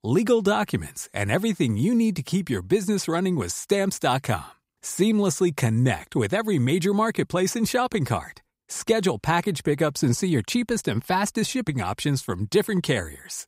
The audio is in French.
legal documents, and everything you need to keep your business running with Stamps.com. Seamlessly connect with every major marketplace and shopping cart. Schedule package pickups and see your cheapest and fastest shipping options from different carriers.